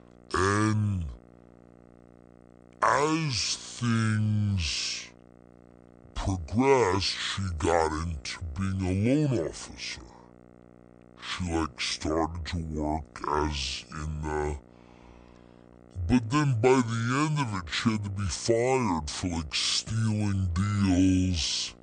and as things progressed she got into being a loan officer she like started to work as in the but then by the end of it she had to be fired for like stealing deals